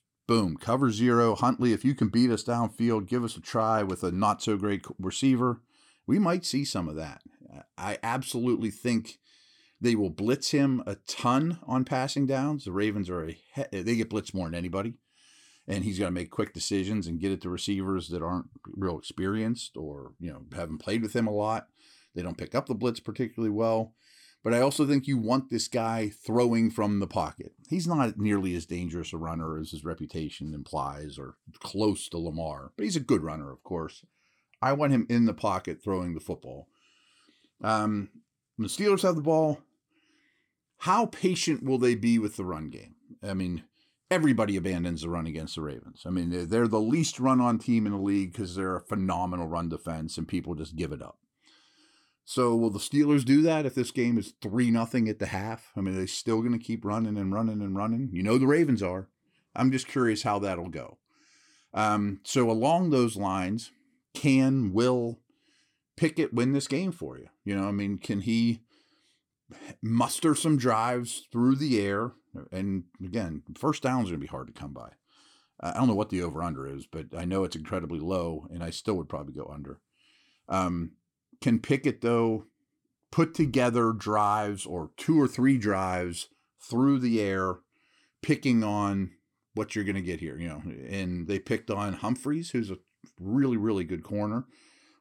boom cover zero huntley if you can beat us downfield give us a try with a not so great co- receiver we might see some of that i absolutely think they will blitz him a ton on passing downs the ravens are a he- they get blitzed more than anybody and he's got to make quick decisions and get it to receivers that aren't real experienced or you know haven't played with him a lot. They don't pick up the blitz particularly well. But I also think you want this guy throwing from the pocket. He's not nearly as dangerous a runner as his reputation implies, or close to Lamar. But he's a good runner, of course. I want him in the pocket throwing the football. Um, the Steelers have the ball. How patient will they be with the run game? I mean. Everybody abandons the run against the Ravens. I mean, they're the least run on team in the league because they're a phenomenal run defense, and people just give it up. So, will the Steelers do that if this game is three nothing at the half? I mean, are they still going to keep running and running and running? You know, the Ravens are. I'm just curious how that'll go. Um, so, along those lines, can Will Pickett win this game for you? You know, I mean, can he? muster some drives through the air. And again, first downs is going to be hard to come by. Uh, I don't know what the over-under is, but I know it's incredibly low and I still would probably go under. Um, can pick it though, put together drives or two or three drives through the air, picking on what you're going to get here. you know. And they picked on Humphreys, who's a really, really good corner